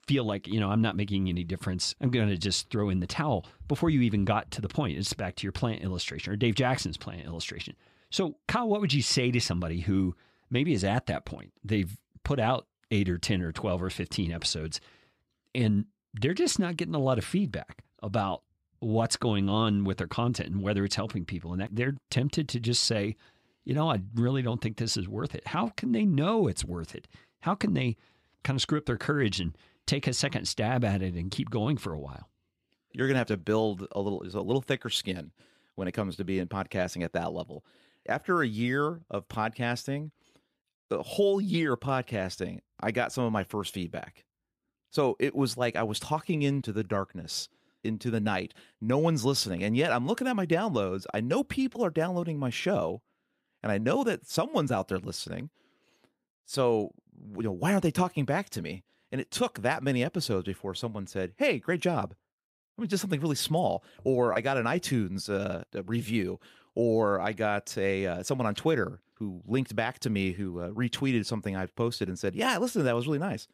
feel like, you know, I'm not making any difference. I'm going to just throw in the towel before you even got to the point. It's back to your plant illustration or Dave Jackson's plant illustration. So, Kyle, what would you say to somebody who maybe is at that point? They've put out eight or 10 or 12 or 15 episodes and they're just not getting a lot of feedback about what's going on with their content and whether it's helping people. And they're tempted to just say, you know, I really don't think this is worth it. How can they know it's worth it? How can they? kind of screw up their courage and take a second stab at it and keep going for a while. You're gonna have to build a little a little thicker skin when it comes to being in podcasting at that level. After a year of podcasting, the whole year of podcasting, I got some of my first feedback. So it was like I was talking into the darkness into the night. No one's listening. And yet I'm looking at my downloads. I know people are downloading my show, and I know that someone's out there listening. So, you know, why aren't they talking back to me? And it took that many episodes before someone said, "Hey, great job!" I mean just something really small. Or I got an iTunes uh, review, or I got a uh, someone on Twitter who linked back to me, who uh, retweeted something I've posted and said, "Yeah, listen to that. It was really nice."